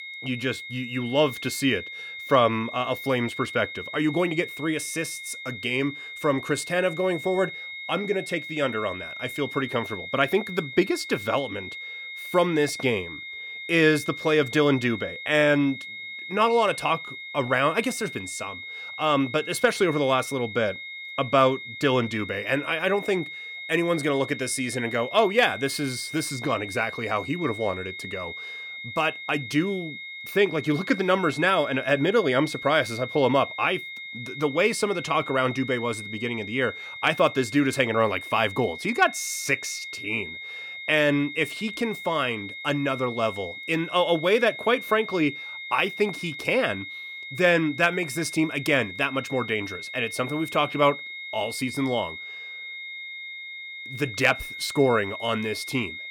you just you you love to see it from a, a flames perspective are you going to get three assists a game from Kristanov going forward i'm going to take the under on that i feel pretty comfortable but i think the biggest development from this game is the play of dylan dubey and not a lot of talk around i guess there's been some um, but especially over the last little bit about dylan dubey and I, I don't think anyone's going to look at this season and go oh yeah this is this has gone exactly how he would have wanted it to go but i do think like you look at the numbers now and admittedly I'm surprised as I pull them up I th- the way some of the talk around Dubai was at the beginning of the year I thought this dude is hanging around like five goals he's got 16 and if he can find another level in a-, a way that quite frankly I think he can then that makes this team again that much more dangerous and it's something we've talked about all season long the depth scoring on this team